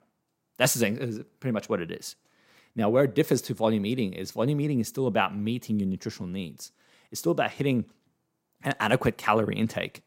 That's the thing. pretty much what it is. Now, where it differs to volume eating is volume eating is still about meeting your nutritional needs. It's still about hitting. An adequate calorie intake,